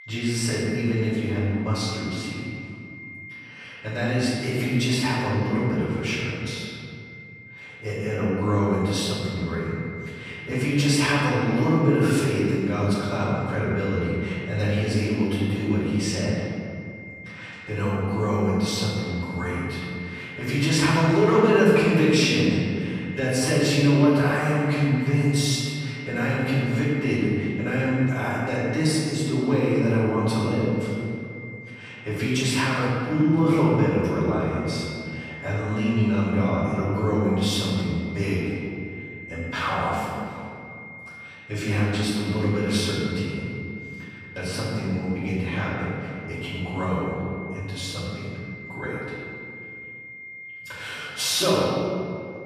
Jesus said, even if you had mustard seed. And that is, if you just have a little bit of assurance, it, it'll grow into something great. If you just have a little bit of faith in God's clout and credibility and that He is able to do what He said, then it'll grow into something great. If you just have a little bit of conviction that says, you know what, I am convinced and I am convicted and I am uh, that this is the way that I want to live. If you just have a little bit of reliance and leaning on God, it'll grow into something big and powerful. If you have just a little bit of certainty, that something will begin to happen. It can grow into something great. So,